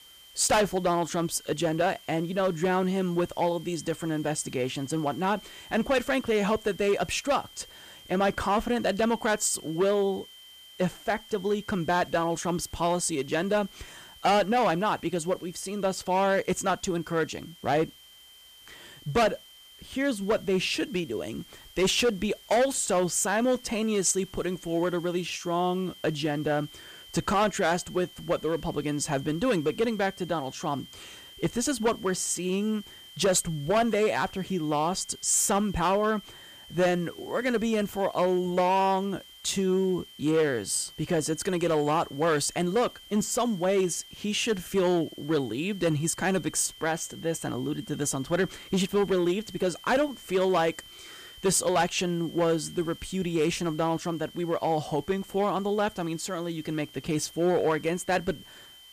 Stifle Donald Trump's agenda and, you know, drown him with all of these different investigations and whatnot. And quite frankly, I hope that they obstruct. Am I confident that Democrats will effectively combat Donald Trump's policy agenda? Uh, no, I'm not, because what we've seen thus far, it's not too encouraging, right? But here's what they should be doing they should be also simultaneously putting forward a really strong agenda to contrast with what the republicans have been doing but getting back to donald trump if this is what we're seeing just one day after he lost some power then we're going to be in for a long two years because it's going to get a lot worse and look in some ways he should feel relieved and he's kind of expressed this and alluded to this on Twitter he should feel relieved because i don't feel like this election was the repudiation of Donald Trump that we were all hoping for on the left i mean certainly you can make the case for or against that but